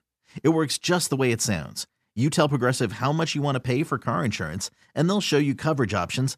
It works just the way it sounds. You tell Progressive how much you want to pay for car insurance, and they'll show you coverage options